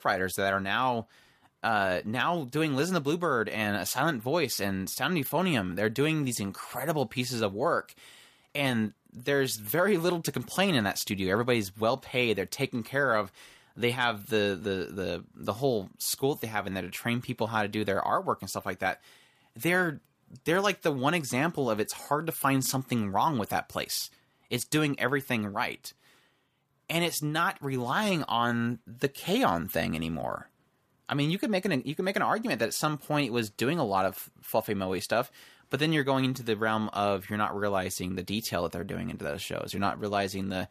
that are now uh, now doing Liz and the Bluebird and A Silent Voice and Sound Ephonium. They're doing these incredible pieces of work, and there's very little to complain in that studio. Everybody's well paid, they're taken care of. They have the the, the the whole school that they have in there to train people how to do their artwork and stuff like that they're they're like the one example of it's hard to find something wrong with that place. It's doing everything right. and it's not relying on the K thing anymore. I mean you could make an you could make an argument that at some point it was doing a lot of fluffy moe stuff but then you're going into the realm of you're not realizing the detail that they're doing into those shows you're not realizing the,